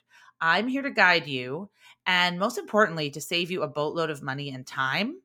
I'm here to guide you and most importantly, to save you a boatload of money and time.